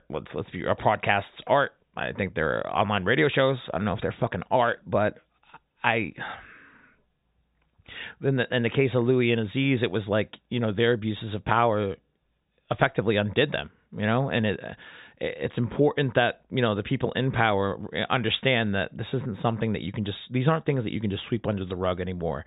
Let's let's be. A podcast's art. I think they're online radio shows. I don't know if they're fucking art, but I. Then in the case of Louis and Aziz, it was like you know their abuses of power effectively undid them. You know, and it—it's important that you know the people in power understand that this isn't something that you can just. These aren't things that you can just sweep under the rug anymore.